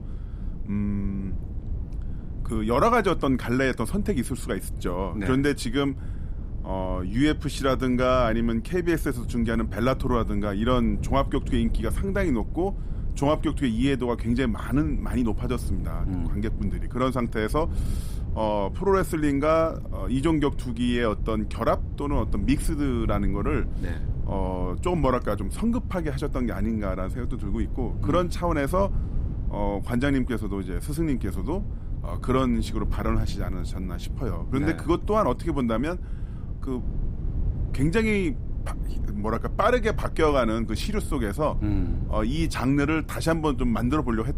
음, 그 여러 가지 어떤 갈래의 어떤 선택이 있을 수가 있죠. 었 네. 그런데 지금, 어, UFC라든가 아니면 KBS에서 중계하는 벨라토라든가 르 이런 종합격투의 인기가 상당히 높고 종합격투의 이해도가 굉장히 많은 많이 높아졌습니다. 음. 그 관객분들이. 그런 상태에서 어~ 프로레슬링과 어~ 이종격투기의 어떤 결합 또는 어떤 믹스드라는 거를 네. 어~ 조 뭐랄까 좀 성급하게 하셨던 게 아닌가라는 생각도 들고 있고 그런 네. 차원에서 어~ 관장님께서도 이제 스승님께서도 어~ 그런 식으로 발언을 하시지 않으셨나 싶어요 그런데 네. 그것 또한 어떻게 본다면 그~ 굉장히 바, 뭐랄까 빠르게 바뀌어가는 그 시류 속에서 음. 어, 이 장르를 다시 한번 좀 만들어보려 고